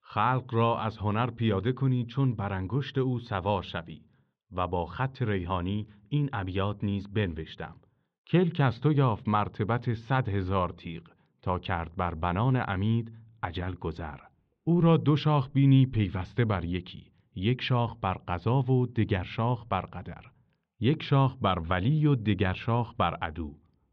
خلق را از هنر پیاده کنی چون برنگشت او سوار شوی و با خط ریحانی این ابیات نیز بنوشتم کلک از تو یافت مرتبت صد هزار تیغ تا کرد بر بنان امید عجل گذر او را دو شاخ بینی پیوسته بر یکی یک شاخ بر قضا و دگر شاخ بر قدر یک شاخ بر ولی و دگر شاخ بر عدو